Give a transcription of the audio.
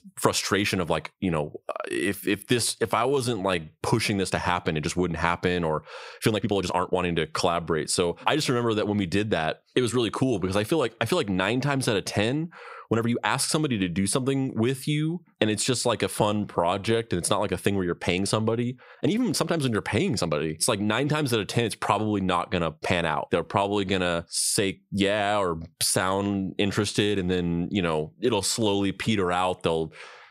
frustration of like you know if if this if i wasn't like pushing this to happen it just wouldn't happen or feeling like people just aren't wanting to collaborate so i just remember that when we did that it was really cool because i feel like i feel like nine times out of ten whenever you ask somebody to do something with you and it's just like a fun project and it's not like a thing where you're paying somebody and even sometimes when you're paying somebody it's like nine times out of ten it's probably not gonna pan out they're probably gonna say yeah or sound interested and then you know it'll slowly peter out they'll